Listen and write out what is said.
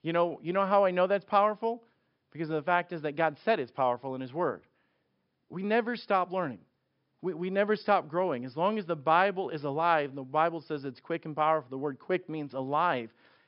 You know, you know how I know that's powerful? Because the fact is that God said it's powerful in his word. We never stop learning. We, we never stop growing. As long as the Bible is alive, and the Bible says it's quick and powerful, the word "quick" means alive,"